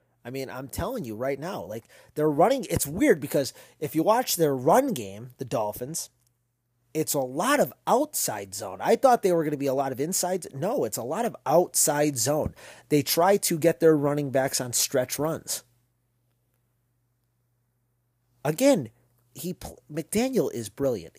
I mean I'm telling you right now like they're running it's weird because if you watch their run game the dolphins it's a lot of outside zone I thought they were going to be a lot of insides no it's a lot of outside zone they try to get their running backs on stretch runs again he McDaniel is brilliant.